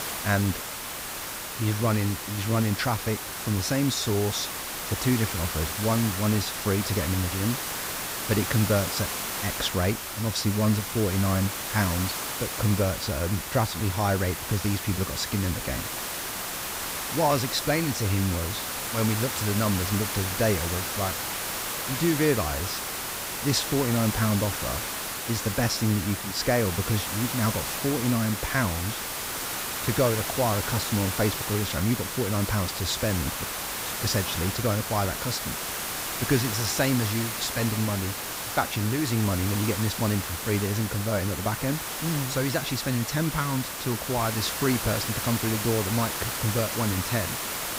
And he's running he's running traffic from the same source to two different offers. One one is free to get him in the gym, but it converts at X rate and obviously one's at 49 pounds but converts at a drastically high rate because these people have got skin in the game. What I was explaining to him was, when we looked at the numbers and looked at the data, was like, you do realize this £49 offer is the best thing that you can scale because you've now got £49 to go and acquire a customer on Facebook or Instagram. You've got £49 to spend, essentially, to go and acquire that customer. Because it's the same as you spending money. In fact, you're losing money when you're getting this one in for free that isn't converting at the back end. Mm. So he's actually spending ten pounds to acquire this free person to come through the door that might c- convert one in ten.